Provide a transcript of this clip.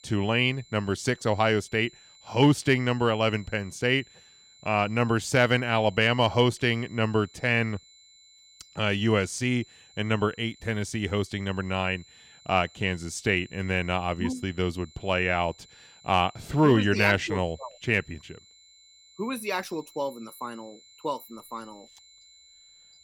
Tulane, number six Ohio State hosting number eleven Penn State, uh, number seven Alabama hosting number ten uh, USC, and number eight Tennessee hosting number nine. Uh, Kansas State, and then uh, obviously those would play out uh, through your national championship. Who is the actual twelve in the final? Twelfth in the final.